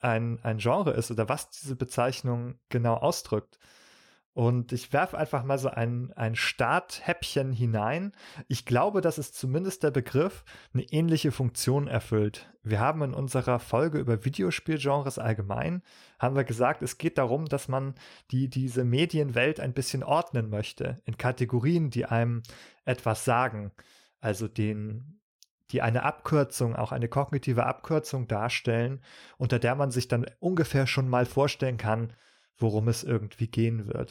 ein, ein Genre ist oder was diese Bezeichnung genau ausdrückt. Und ich werfe einfach mal so ein, ein Starthäppchen hinein. Ich glaube, dass es zumindest der Begriff eine ähnliche Funktion erfüllt. Wir haben in unserer Folge über Videospielgenres allgemein, haben wir gesagt, es geht darum, dass man die, diese Medienwelt ein bisschen ordnen möchte in Kategorien, die einem etwas sagen, also den, die eine Abkürzung, auch eine kognitive Abkürzung darstellen, unter der man sich dann ungefähr schon mal vorstellen kann, worum es irgendwie gehen wird.